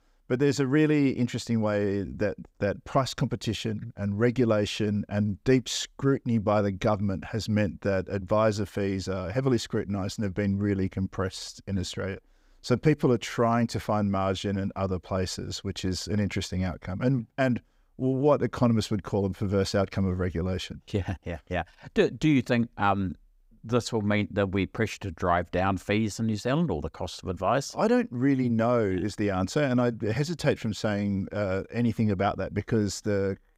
But there's a really interesting way that that price competition and regulation and deep scrutiny by the government has meant that advisor fees are heavily scrutinised and have been really compressed in Australia. So people are trying to find margin in other places, which is an interesting outcome and and what economists would call a perverse outcome of regulation. Yeah, yeah, yeah. Do, do you think? Um this will mean that we're pressured to drive down fees in New Zealand or the cost of advice? I don't really know is the answer. And I hesitate from saying uh, anything about that because the